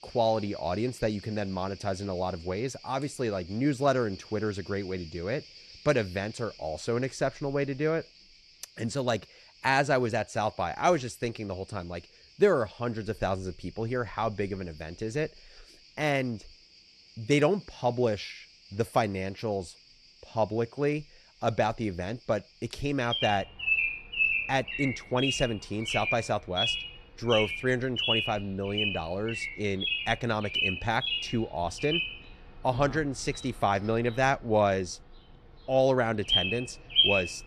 quality audience that you can then monetize in a lot of ways. Obviously, like newsletter and Twitter is a great way to do it, but events are also an exceptional way to do it. And so, like, as I was at South by, I was just thinking the whole time, like, there are hundreds of thousands of people here. How big of an event is it? And they don't publish the financials publicly about the event, but it came out that at in 2017, South by Southwest drove $325 million in economic impact to Austin. 165 million of that was. All around attendance was